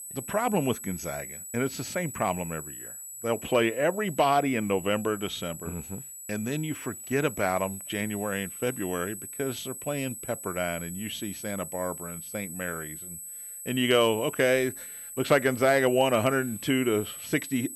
The problem with Gonzaga, and it's the same problem every year. They'll play everybody in November, December. Mm-hmm. And then you forget about them January and February because they're playing Pepperdine and you see Santa Barbara and St. Mary's. And and you go, okay, looks like Gonzaga won 102 to 60,